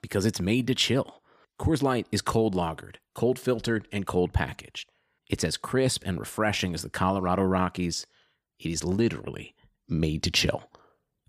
because it's made to chill. Coors Light is cold lagered, cold filtered, and cold packaged. It's as crisp and refreshing as the Colorado Rockies. It is literally made to chill.